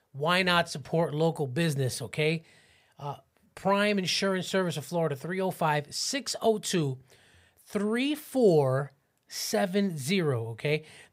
Why not support local business? Okay. Uh, prime Insurance Service of Florida 305 602 3470. Okay.